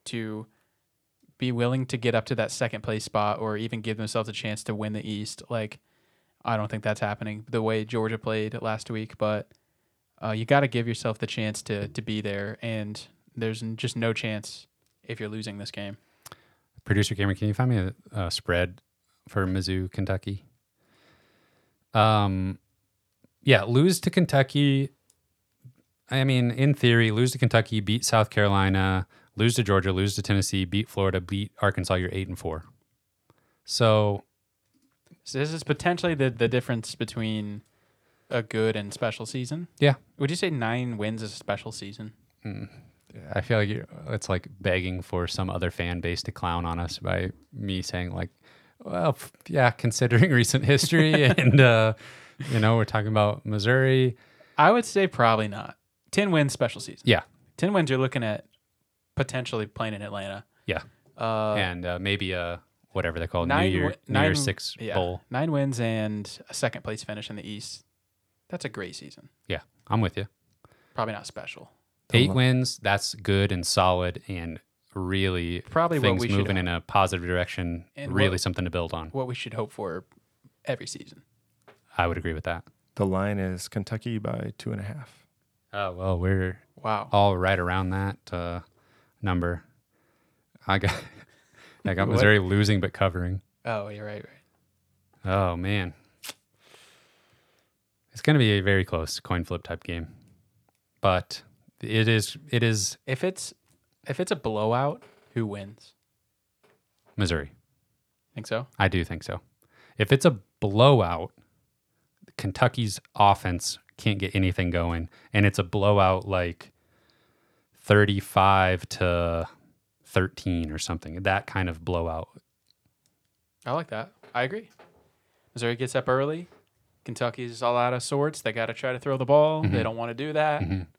to be willing to get up to that second place spot or even give themselves a chance to win the East. Like, I don't think that's happening the way Georgia played last week. But uh, you got to give yourself the chance to to be there, and there's just no chance if you're losing this game. Producer Cameron, can you find me a, a spread for Mizzou, Kentucky? Um, Yeah, lose to Kentucky. I mean, in theory, lose to Kentucky, beat South Carolina. Lose to Georgia, lose to Tennessee, beat Florida, beat Arkansas. You're eight and four. So, so this is potentially the, the difference between a good and special season? Yeah. Would you say nine wins is a special season? Mm-hmm. I feel like you're, it's like begging for some other fan base to clown on us by me saying like, well, f- yeah, considering recent history and uh, you know we're talking about Missouri. I would say probably not ten wins special season. Yeah, ten wins. You're looking at potentially playing in Atlanta. Yeah, uh, and uh, maybe a whatever they call New Year nine, New Year Six yeah, Bowl. Nine wins and a second place finish in the East. That's a great season. Yeah, I'm with you. Probably not special. The eight line. wins that's good and solid and really probably things we moving in a positive direction and really what, something to build on what we should hope for every season i would agree with that the line is kentucky by two and a half oh well we're wow. all right around that uh, number i got I <I'm laughs> missouri losing but covering oh you're right, right. oh man it's going to be a very close coin flip type game but it is it is if it's if it's a blowout, who wins? Missouri. Think so? I do think so. If it's a blowout, Kentucky's offense can't get anything going. And it's a blowout like thirty-five to thirteen or something. That kind of blowout. I like that. I agree. Missouri gets up early. Kentucky's all out of sorts. They gotta try to throw the ball. Mm-hmm. They don't wanna do that. Mm-hmm.